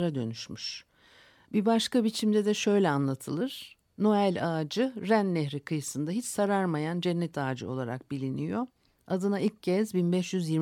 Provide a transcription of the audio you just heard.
dönüşmüş. Bir başka biçimde de şöyle anlatılır. Noel ağacı Ren Nehri kıyısında hiç sararmayan cennet ağacı olarak biliniyor. Adına ilk kez